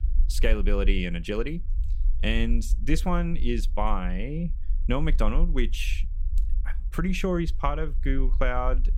scalability and agility. And this one is by Noel McDonald, which I'm pretty sure he's part of Google Cloud